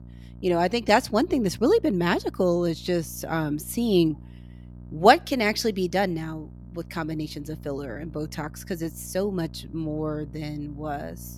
you know i think that's one thing that's really been magical is just um, seeing what can actually be done now with combinations of filler and botox because it's so much more than was